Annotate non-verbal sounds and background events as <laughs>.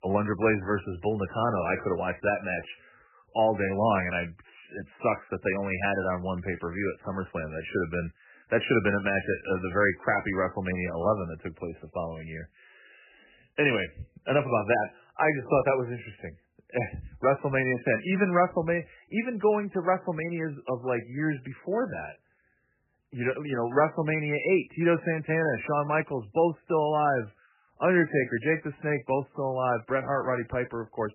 Alundra Blaze versus Bull Nakano, I could have watched that match all day long. And I, it sucks that they only had it on one pay per view at SummerSlam. That should have been, been a match at uh, the very crappy WrestleMania 11 that took place the following year. Anyway, enough about that. I just thought that was interesting. <laughs> WrestleMania ten, even WrestleMania, even going to WrestleManias of like years before that, you know, you know, WrestleMania eight, Tito Santana, Shawn Michaels, both still alive. Undertaker, Jake the Snake, both still alive. Bret Hart, Roddy Piper, of